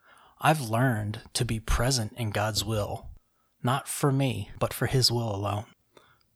I've learned to be present in God's will, not for me, but for His will alone.